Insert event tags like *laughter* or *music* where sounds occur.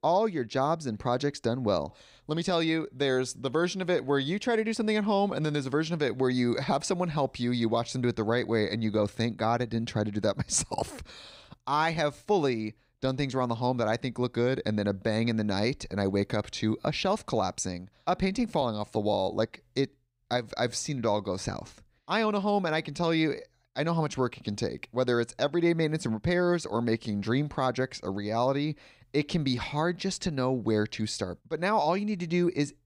all your jobs and projects done well let me tell you there's the version of it where you try to do something at home and then there's a version of it where you have someone help you you watch them do it the right way and you go thank god i didn't try to do that myself *laughs* i have fully done things around the home that i think look good and then a bang in the night and i wake up to a shelf collapsing a painting falling off the wall like it i've, I've seen it all go south i own a home and i can tell you I know how much work it can take. Whether it's everyday maintenance and repairs or making dream projects a reality, it can be hard just to know where to start. But now all you need to do is